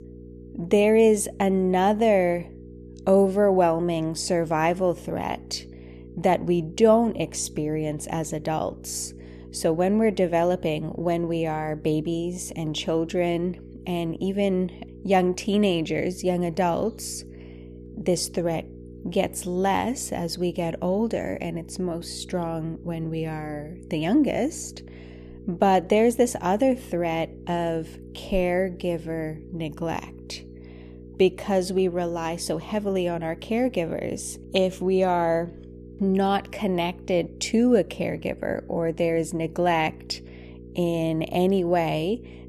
there is another overwhelming survival threat that we don't experience as adults. So, when we're developing, when we are babies and children, and even young teenagers, young adults, this threat gets less as we get older, and it's most strong when we are the youngest. But there's this other threat of caregiver neglect because we rely so heavily on our caregivers. If we are not connected to a caregiver or there's neglect in any way,